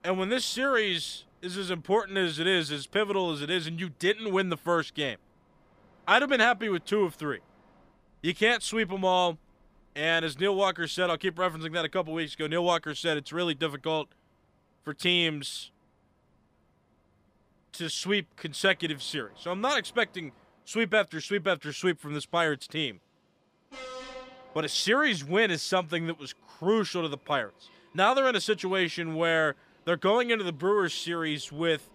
And when this series is as important as it is, as pivotal as it is, and you didn't win the first game, I'd have been happy with two of three. You can't sweep them all. And as Neil Walker said, I'll keep referencing that a couple weeks ago. Neil Walker said, it's really difficult for teams. To sweep consecutive series. So I'm not expecting sweep after sweep after sweep from this Pirates team. But a series win is something that was crucial to the Pirates. Now they're in a situation where they're going into the Brewers series with,